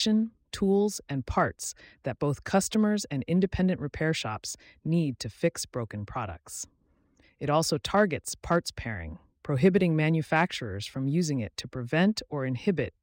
tools, and parts that both customers and independent repair shops need to fix broken products. It also targets parts pairing. Prohibiting manufacturers from using it to prevent or inhibit